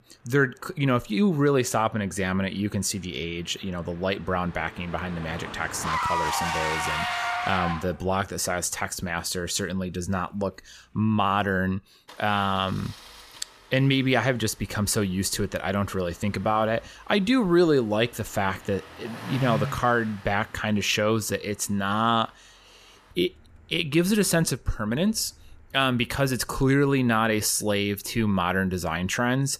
they're, you know, if you really stop and examine it, you can see the age. You know, the light brown backing behind the Magic text and the color symbols, and um, the block that says Text Master certainly does not look modern. Um, and maybe I have just become so used to it that I don't really think about it. I do really like the fact that you know the card back kind of shows that it's not it. It gives it a sense of permanence um, because it's clearly not a slave to modern design trends.